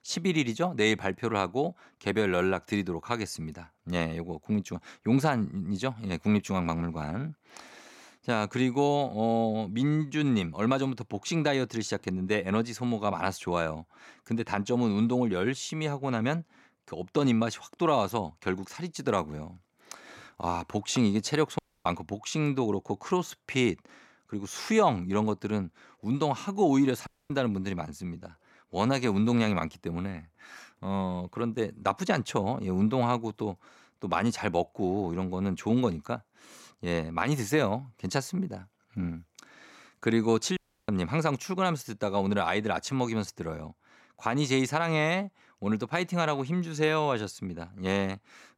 11일이죠. 내일 발표를 하고 개별 연락 드리도록 하겠습니다. 네. 예, 이거 국립중앙, 용산이죠. 예, 국립중앙박물관. 자, 그리고, 어, 민주님. 얼마 전부터 복싱 다이어트를 시작했는데 에너지 소모가 많아서 좋아요. 근데 단점은 운동을 열심히 하고 나면 없던 입맛이 확 돌아와서 결국 살이 찌더라고요. 아, 복싱 이게 체력 소모가 많고 복싱도 그렇고 크로스핏 그리고 수영 이런 것들은 운동하고 오히려 살이 찐다는 분들이 많습니다. 워낙에 운동량이 많기 때문에. 어, 그런데 나쁘지 않죠. 예, 운동하고 또, 또 많이 잘 먹고 이런 거는 좋은 거니까. 예, 많이 드세요. 괜찮습니다. 음. 그리고 7683님 항상 출근하면서 듣다가 오늘 은 아이들 아침 먹이면서 들어요. 관이 제이 사랑해. 오늘도 파이팅 하라고 힘주세요. 하셨습니다. 예. 그쵸.